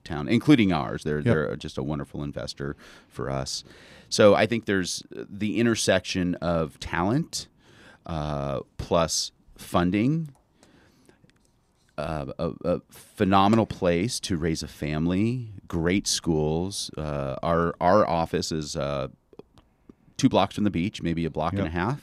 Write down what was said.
town, including ours. They're yep. they're just a wonderful investor for us. So I think there's the intersection of talent uh, plus funding. Uh, a, a phenomenal place to raise a family. Great schools. Uh, our our office is uh, two blocks from the beach, maybe a block yep. and a